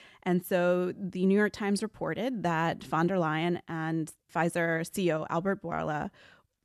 And so the New York Times reported that von der Leyen and Pfizer CEO Albert Bourla